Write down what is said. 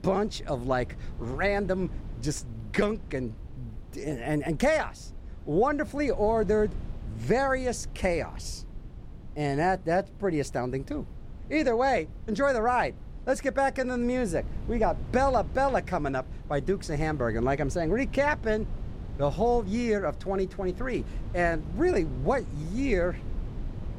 bunch of like random, just gunk and and, and chaos. Wonderfully ordered, various chaos, and that that's pretty astounding too. Either way, enjoy the ride. Let's get back into the music. We got "Bella Bella" coming up by Dukes of Hamburg, and like I'm saying, recapping the whole year of 2023. And really, what year